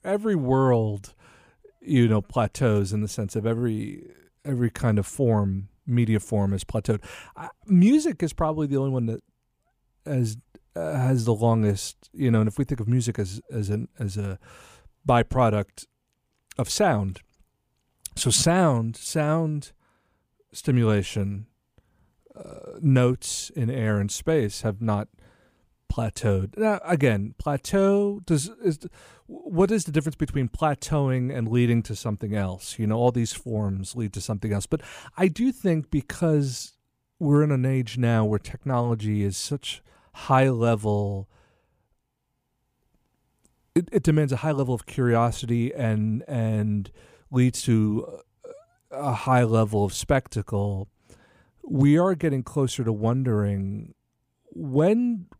every world, you know, plateaus in the sense of every. Every kind of form media form is plateaued I, music is probably the only one that as uh, has the longest you know and if we think of music as as an as a byproduct of sound so sound sound stimulation uh, notes in air and space have not. Plateaued now, again. Plateau does is. What is the difference between plateauing and leading to something else? You know, all these forms lead to something else. But I do think because we're in an age now where technology is such high level, it, it demands a high level of curiosity and and leads to a high level of spectacle. We are getting closer to wondering. When,